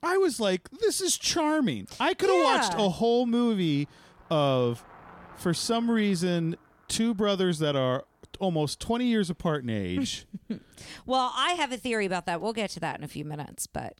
I was like, this is charming. I could have yeah. watched a whole movie of. For some reason, two brothers that are almost twenty years apart in age. well, I have a theory about that. We'll get to that in a few minutes. But